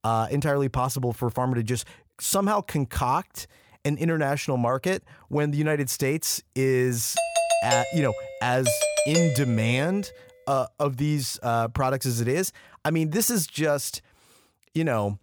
uh, entirely possible for a farmer to just somehow concoct an international market when the United States is at, you know, as in demand uh, of these uh, products as it is, I mean, this is just, you know,